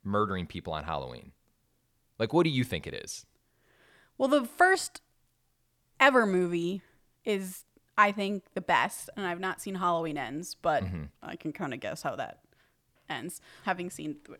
murdering people on Halloween? Like, what do you think it is? Well, the first ever movie is, I think, the best. And I've not seen Halloween Ends, but mm-hmm. I can kind of guess how that ends, having seen th-